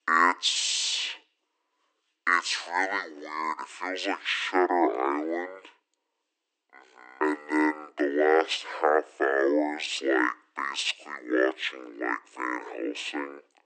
it's it's really weird it feels like shutter island mm-hmm. and then the last half hours like basically watching like van helsing